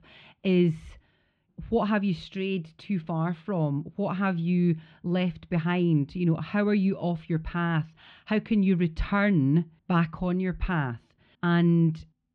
is what have you strayed too far from? What have you left behind? You know, how are you off your path? How can you return back on your path? And